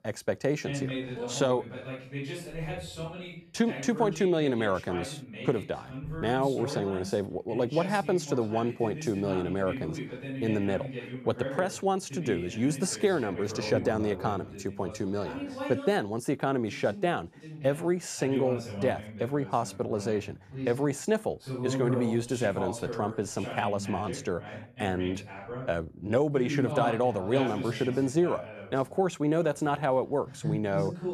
expectations here. So, two, 2.2 million Americans could have died. Now we're saying we're going to save. Like, what happens to the 1.2 million Americans in the middle? What the press wants to do is use the scare numbers to shut down the economy, 2.2 million. But then, once the economy is shut down, every single death, every hospitalization, every sniffle is going to be used as evidence that Trump is some callous monster and uh, nobody should have died at all. The real number should have been zero. Now, of course, we know that's not how it works. We know